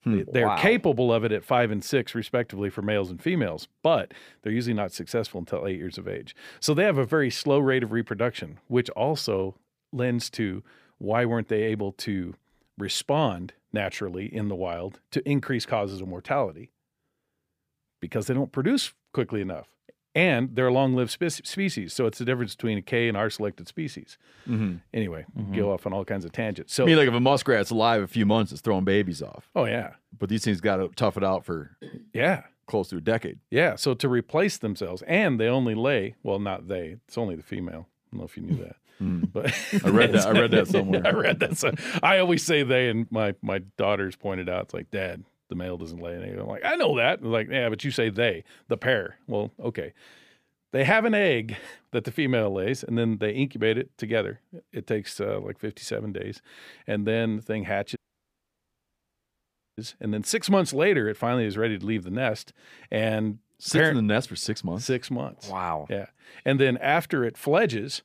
They're wow. capable of it at five and six, respectively, for males and females, but they're usually not successful until eight years of age. So they have a very slow rate of reproduction, which also lends to why weren't they able to respond naturally in the wild to increased causes of mortality? Because they don't produce quickly enough. And they're a long-lived species, so it's the difference between a K and R-selected species. Mm-hmm. Anyway, mm-hmm. go off on all kinds of tangents. So I mean, like if a muskrat's alive a few months, it's throwing babies off. Oh yeah, but these things got to tough it out for yeah, close to a decade. Yeah, so to replace themselves, and they only lay well, not they. It's only the female. I don't know if you knew that, mm-hmm. but I read that. I read that somewhere. I read that. So- I always say they, and my my daughters pointed out, it's like dad the male doesn't lay an egg. I'm like, I know that. I'm like, yeah, but you say they, the pair. Well, okay. They have an egg that the female lays and then they incubate it together. It takes uh, like 57 days and then the thing hatches and then 6 months later it finally is ready to leave the nest and sits par- in the nest for 6 months. 6 months. Wow. Yeah. And then after it fledges,